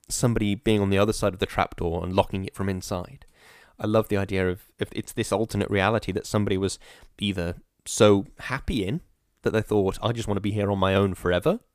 somebody being on the other side of the trapdoor and locking it from inside, I love the idea of if it's this alternate reality that somebody was either so happy in that they thought I just want to be here on my own forever,